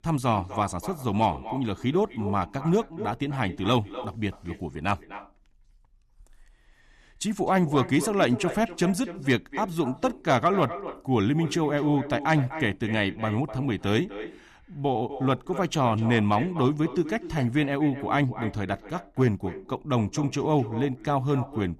thăm dò và sản xuất dầu mỏ cũng như là khí đốt mà các nước đã tiến hành từ lâu đặc biệt là của Việt Nam chính phủ Anh vừa ký xác lệnh cho phép chấm dứt việc áp dụng tất cả các luật của liên minh châu Âu tại Anh kể từ ngày 31 tháng 10 tới bộ luật có vai trò nền móng đối với tư cách thành viên EU của Anh, đồng thời đặt các quyền của cộng đồng Trung châu Âu lên cao hơn quyền